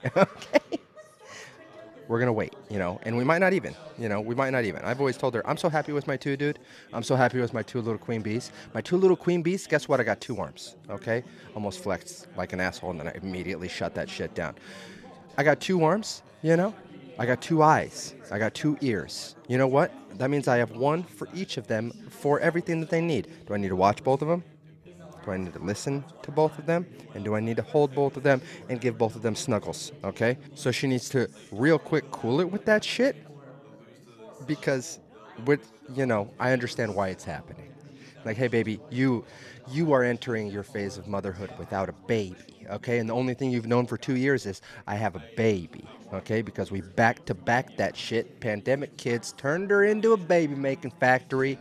okay? We're gonna wait, you know, and we might not even, you know, we might not even. I've always told her, I'm so happy with my two, dude. I'm so happy with my two little queen bees, my two little queen bees. Guess what? I got two arms, okay? Almost flexed like an asshole, and then I immediately shut that shit down. I got two arms, you know. I got two eyes. I got two ears. You know what? That means I have one for each of them for everything that they need. Do I need to watch both of them? do i need to listen to both of them and do i need to hold both of them and give both of them snuggles okay so she needs to real quick cool it with that shit because with you know i understand why it's happening like hey baby you you are entering your phase of motherhood without a baby okay and the only thing you've known for two years is i have a baby okay because we back to back that shit pandemic kids turned her into a baby making factory